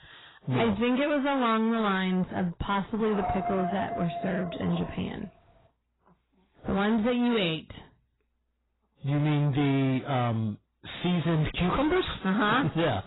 meal. i think it was along the lines of possibly the pickles that were served in japan the ones that you ate. you mean the um seasoned cucumbers uh-huh yeah